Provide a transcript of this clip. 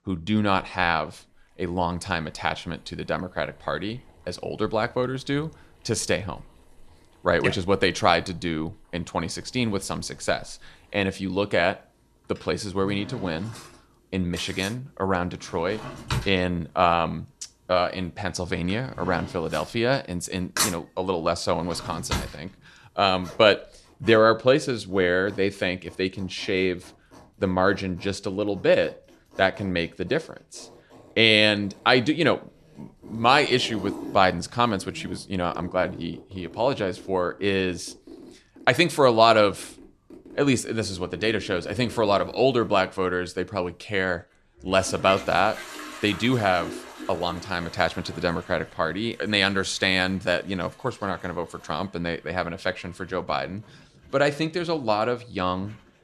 who do not have a long time attachment to the Democratic Party as older black voters do. To stay home, right? Yep. Which is what they tried to do in 2016 with some success. And if you look at the places where we need to win, in Michigan around Detroit, in um, uh, in Pennsylvania around Philadelphia, and in you know a little less so in Wisconsin, I think. Um, but there are places where they think if they can shave the margin just a little bit, that can make the difference. And I do, you know my issue with biden's comments which he was you know i'm glad he he apologized for is i think for a lot of at least this is what the data shows i think for a lot of older black voters they probably care less about that they do have a long time attachment to the democratic party and they understand that you know of course we're not going to vote for trump and they they have an affection for joe biden but i think there's a lot of young